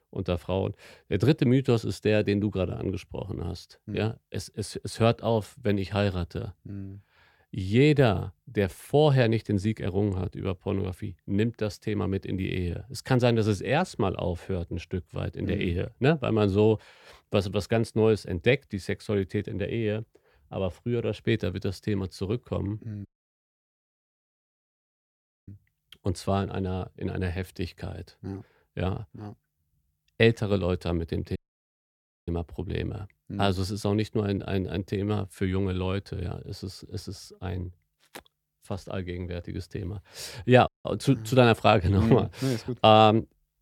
unter Frauen. Der dritte Mythos ist der, den du gerade angesprochen hast. Mhm. Ja? Es, es, es hört auf, wenn ich heirate. Mhm. Jeder, der vorher nicht den Sieg errungen hat über Pornografie, nimmt das Thema mit in die Ehe. Es kann sein, dass es erstmal aufhört, ein Stück weit in mhm. der Ehe. Ne? Weil man so was, was ganz Neues entdeckt, die Sexualität in der Ehe, aber früher oder später wird das Thema zurückkommen. Mhm. Und zwar in einer, in einer Heftigkeit. Ja. Ja? Ja. Ältere Leute haben mit dem Thema Probleme. Mhm. Also es ist auch nicht nur ein, ein, ein Thema für junge Leute, ja. Es ist, es ist ein fast allgegenwärtiges Thema. Ja, zu, zu deiner Frage nochmal. Nee, nee, ähm,